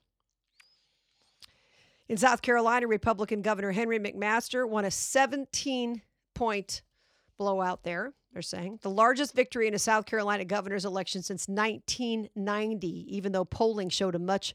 In South Carolina, Republican Governor Henry McMaster won a 17 point blowout there, they're saying. The largest victory in a South Carolina governor's election since 1990, even though polling showed a much